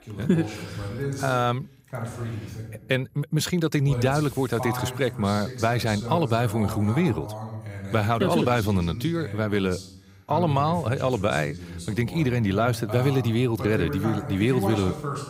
Uh, en misschien dat dit niet duidelijk wordt uit dit gesprek. maar wij zijn allebei voor een groene wereld. Wij houden ja, allebei van de natuur. Wij willen. Allemaal, allebei, maar ik denk iedereen die luistert, wij willen die wereld redden. Die wereld willen we